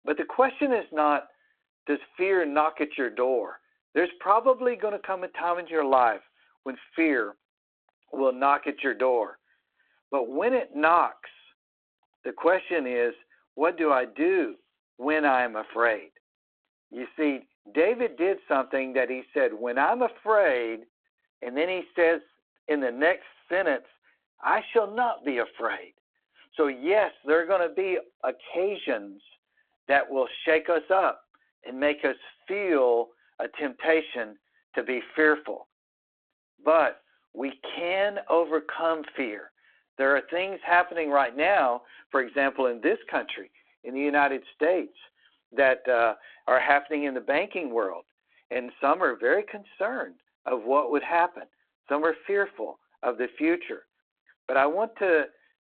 But the question is not, does fear knock at your door? There's probably going to come a time in your life when fear will knock at your door. But when it knocks, the question is, what do I do when I'm afraid? You see, David did something that he said, when I'm afraid, and then he says in the next sentence, I shall not be afraid. So, yes, there are going to be occasions that will shake us up and make us feel a temptation to be fearful. But we can overcome fear. There are things happening right now, for example, in this country, in the United States, that uh, are happening in the banking world. And some are very concerned of what would happen, some are fearful of the future. But I want to.